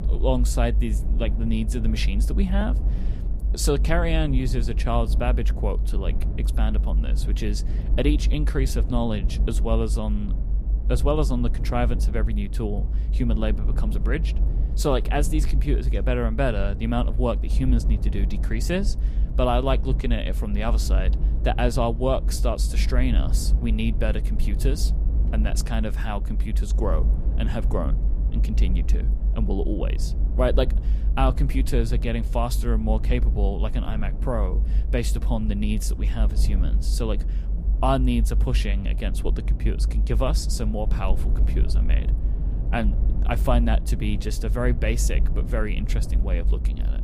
alongside these like the needs of the machines that we have so Carrie Anne uses a Charles Babbage quote to like expand upon this, which is at each increase of knowledge, as well as on, as well as on the contrivance of every new tool, human labor becomes abridged. So like as these computers get better and better, the amount of work that humans need to do decreases. But I like looking at it from the other side that as our work starts to strain us, we need better computers, and that's kind of how computers grow and have grown and continue to, and will always. Right, like our computers are getting faster and more capable, like an iMac Pro, based upon the needs that we have as humans. So, like, our needs are pushing against what the computers can give us. So, more powerful computers are made. And I find that to be just a very basic but very interesting way of looking at